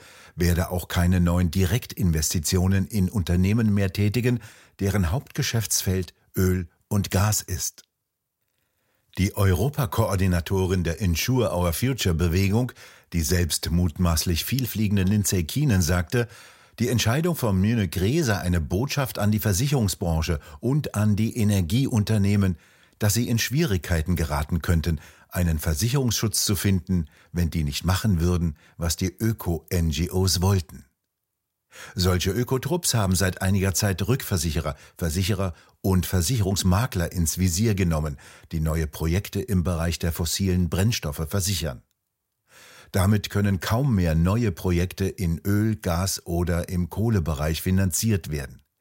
werde auch keine neuen Direktinvestitionen in Unternehmen mehr tätigen, deren Hauptgeschäftsfeld Öl und Gas ist. Die Europakoordinatorin der Ensure Our Future Bewegung, die selbst mutmaßlich vielfliegenden Linzekinen, sagte, die Entscheidung von Mühne Reeser eine Botschaft an die Versicherungsbranche und an die Energieunternehmen dass sie in Schwierigkeiten geraten könnten, einen Versicherungsschutz zu finden, wenn die nicht machen würden, was die Öko-NGOs wollten. Solche Ökotrupps haben seit einiger Zeit Rückversicherer, Versicherer und Versicherungsmakler ins Visier genommen, die neue Projekte im Bereich der fossilen Brennstoffe versichern. Damit können kaum mehr neue Projekte in Öl, Gas oder im Kohlebereich finanziert werden.